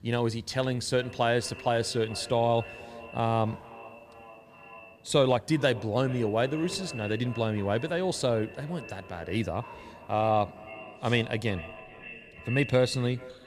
you know, is he telling certain players to play a certain style? Um, so like, did they blow me away, the Roosters? No, they didn't blow me away, but they also, they weren't that bad either. Uh, I mean, again, for me personally,